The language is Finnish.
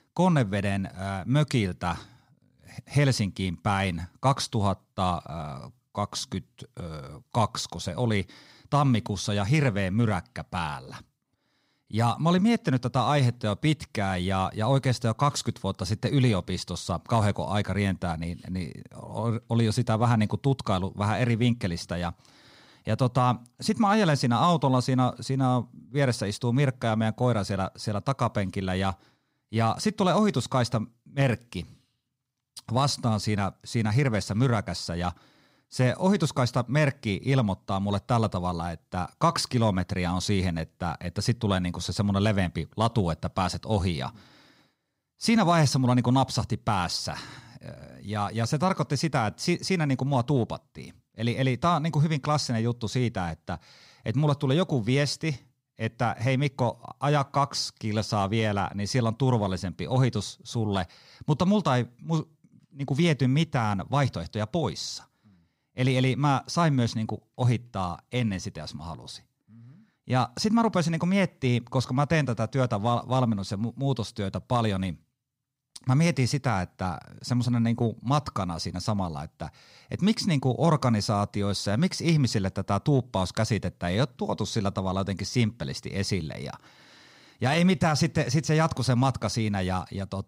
Konneveden mökiltä Helsinkiin päin 2022, kun se oli tammikuussa ja hirveä myräkkä päällä. Ja mä olin miettinyt tätä aihetta jo pitkään ja, ja oikeastaan jo 20 vuotta sitten yliopistossa, kauheako aika rientää, niin, niin, oli jo sitä vähän niin kuin tutkailu vähän eri vinkkelistä. Ja, ja tota, sitten mä ajelen siinä autolla, siinä, siinä, vieressä istuu Mirkka ja meidän koira siellä, siellä takapenkillä ja, ja sitten tulee ohituskaista merkki vastaan siinä, siinä hirveässä myräkässä ja se ohituskaista merkki ilmoittaa mulle tällä tavalla, että kaksi kilometriä on siihen, että, että sitten tulee niinku se semmoinen leveämpi latu, että pääset ohi. Ja siinä vaiheessa mulla niinku napsahti päässä ja, ja se tarkoitti sitä, että siinä niinku mua tuupattiin. Eli, eli tämä on niinku hyvin klassinen juttu siitä, että, että mulle tulee joku viesti, että hei Mikko aja kaksi kilsaa vielä, niin siellä on turvallisempi ohitus sulle. Mutta multa ei mu, niinku viety mitään vaihtoehtoja poissa. Eli, eli mä sain myös niinku ohittaa ennen sitä, jos mä halusin. Mm-hmm. Ja sitten mä rupesin niinku miettimään, koska mä teen tätä työtä, val- valmennus- ja mu- muutostyötä paljon, niin mä mietin sitä, että semmoisena niinku matkana siinä samalla, että et miksi niinku organisaatioissa ja miksi ihmisille tätä tuuppauskäsitettä ei ole tuotu sillä tavalla jotenkin simppelisti esille. Ja, ja ei mitään, sitten sit se jatkui se matka siinä ja, ja